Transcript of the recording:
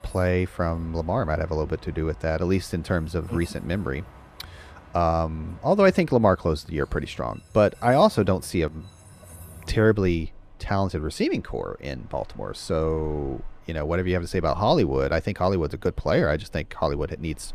play from Lamar might have a little bit to do with that, at least in terms of mm-hmm. recent memory. Um, although I think Lamar closed the year pretty strong, but I also don't see a terribly talented receiving core in Baltimore. So, you know, whatever you have to say about Hollywood, I think Hollywood's a good player. I just think Hollywood it needs